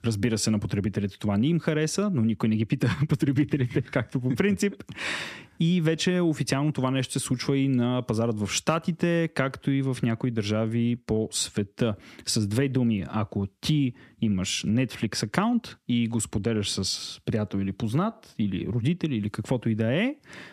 Разбира се, на потребителите това не им хареса, но никой не ги пита потребителите, както по принцип. И вече официално това нещо се случва и на пазарът в Штатите, както и в някои държави по света. С две думи, ако ти имаш Netflix аккаунт и го споделяш с приятел или познат, или родители, или каквото и да е,